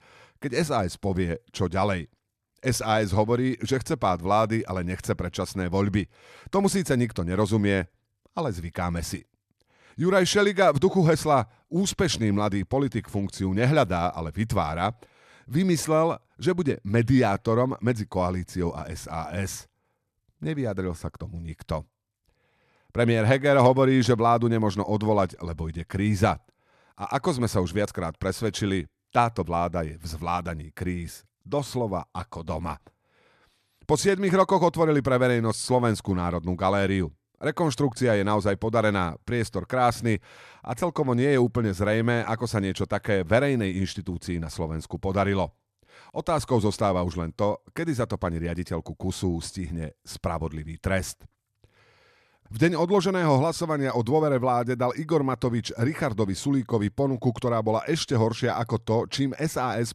keď SAS povie, čo ďalej. SAS hovorí, že chce pád vlády, ale nechce predčasné voľby. Tomu síce nikto nerozumie, ale zvykáme si. Juraj Šeliga v duchu hesla Úspešný mladý politik funkciu nehľadá, ale vytvára, vymyslel, že bude mediátorom medzi koalíciou a SAS. Nevyjadril sa k tomu nikto. Premiér Heger hovorí, že vládu nemožno odvolať, lebo ide kríza. A ako sme sa už viackrát presvedčili, táto vláda je v zvládaní kríz. Doslova ako doma. Po 7 rokoch otvorili pre verejnosť Slovenskú národnú galériu. Rekonštrukcia je naozaj podarená, priestor krásny a celkom nie je úplne zrejme, ako sa niečo také verejnej inštitúcii na Slovensku podarilo. Otázkou zostáva už len to, kedy za to pani riaditeľku kusu stihne spravodlivý trest. V deň odloženého hlasovania o dôvere vláde dal Igor Matovič Richardovi Sulíkovi ponuku, ktorá bola ešte horšia ako to, čím SAS